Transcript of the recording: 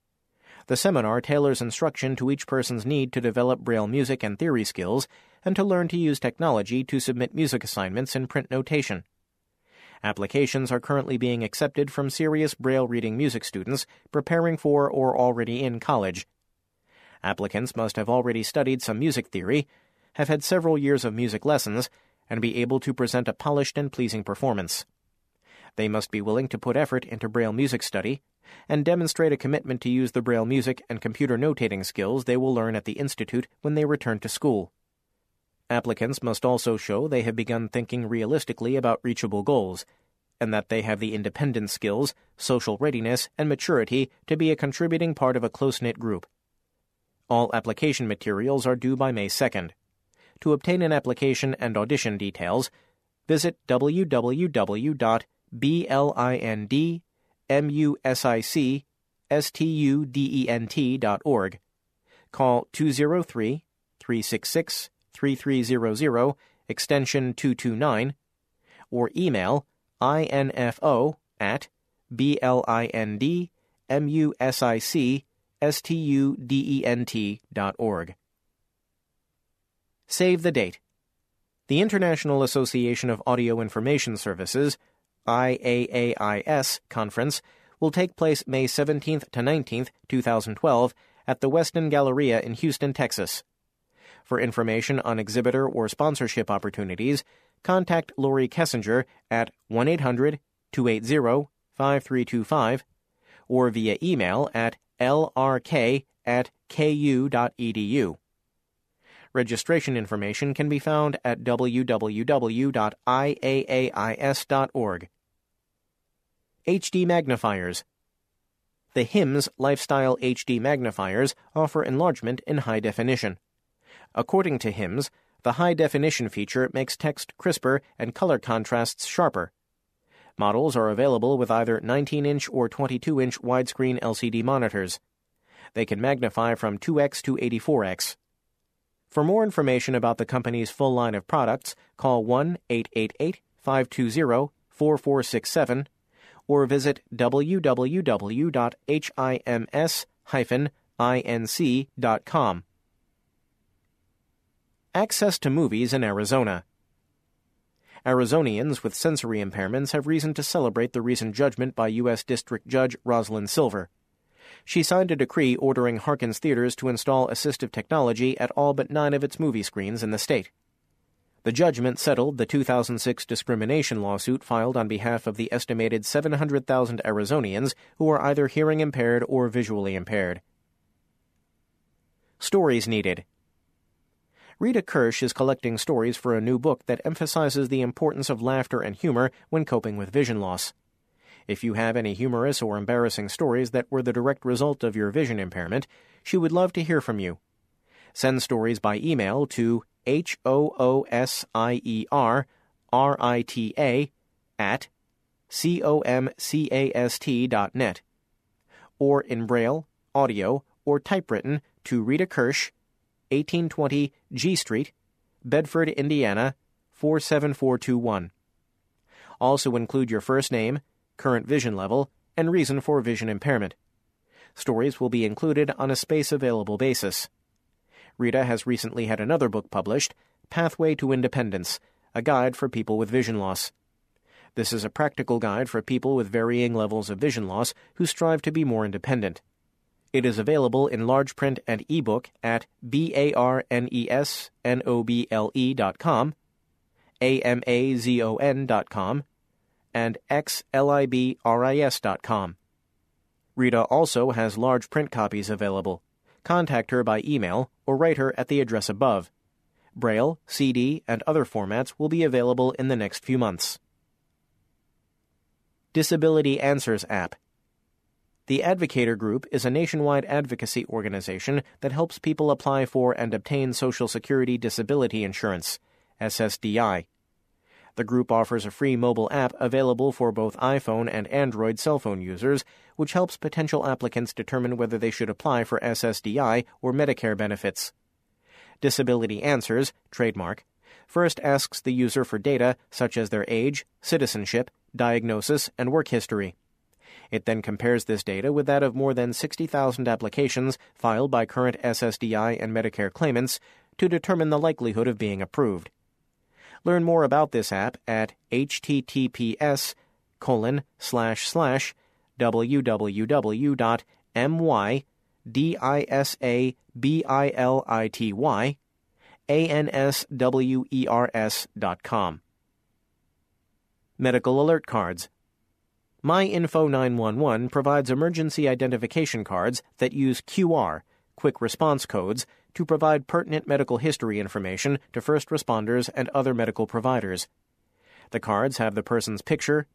The seminar tailors instruction to each person's need to develop braille music and theory skills and to learn to use technology to submit music assignments in print notation. Applications are currently being accepted from serious braille reading music students preparing for or already in college. Applicants must have already studied some music theory, have had several years of music lessons, and be able to present a polished and pleasing performance. They must be willing to put effort into braille music study and demonstrate a commitment to use the braille music and computer notating skills they will learn at the institute when they return to school. Applicants must also show they have begun thinking realistically about reachable goals and that they have the independent skills, social readiness, and maturity to be a contributing part of a close-knit group. All application materials are due by May 2nd. To obtain an application and audition details, visit www.blindmusicstudent.org. Call 203 366 3300, extension 229, or email info at blindmusicstudent.org student.org Save the date. The International Association of Audio Information Services (IAAIS) conference will take place May 17th to 19th, 2012, at the Westin Galleria in Houston, Texas. For information on exhibitor or sponsorship opportunities, contact Lori Kessinger at 1-800-280-5325 or via email at l r k at ku.edu registration information can be found at www.iaais.org hd magnifiers the hims lifestyle hd magnifiers offer enlargement in high definition according to hims the high definition feature makes text crisper and color contrasts sharper Models are available with either 19-inch or 22-inch widescreen LCD monitors. They can magnify from 2x to 84x. For more information about the company's full line of products, call 1-888-520-4467 or visit www.hims-inc.com. Access to movies in Arizona Arizonians with sensory impairments have reason to celebrate the recent judgment by U.S. District Judge Rosalyn Silver. She signed a decree ordering Harkins Theatres to install assistive technology at all but 9 of its movie screens in the state. The judgment settled the 2006 discrimination lawsuit filed on behalf of the estimated 700,000 Arizonians who are either hearing impaired or visually impaired. Stories needed Rita Kirsch is collecting stories for a new book that emphasizes the importance of laughter and humor when coping with vision loss. If you have any humorous or embarrassing stories that were the direct result of your vision impairment, she would love to hear from you. Send stories by email to h o o s i e r r i t a at c o m c a s t dot net or in braille, audio, or typewritten to Rita Kirsch. 1820 G Street, Bedford, Indiana, 47421. Also include your first name, current vision level, and reason for vision impairment. Stories will be included on a space available basis. Rita has recently had another book published Pathway to Independence, a guide for people with vision loss. This is a practical guide for people with varying levels of vision loss who strive to be more independent. It is available in large print and ebook at b-a-r-n-e-s-n-o-b-l-e dot com, a-m-a-z-o-n and x-l-i-b-r-i-s dot Rita also has large print copies available. Contact her by email or write her at the address above. Braille, CD, and other formats will be available in the next few months. Disability Answers App the Advocator Group is a nationwide advocacy organization that helps people apply for and obtain Social Security Disability Insurance, SSDI. The group offers a free mobile app available for both iPhone and Android cell phone users, which helps potential applicants determine whether they should apply for SSDI or Medicare benefits. Disability Answers, trademark, first asks the user for data such as their age, citizenship, diagnosis, and work history. It then compares this data with that of more than 60,000 applications filed by current SSDI and Medicare claimants to determine the likelihood of being approved. Learn more about this app at https com. Medical Alert Cards. MyInfo911 provides emergency identification cards that use QR, quick response codes, to provide pertinent medical history information to first responders and other medical providers. The cards have the person's picture,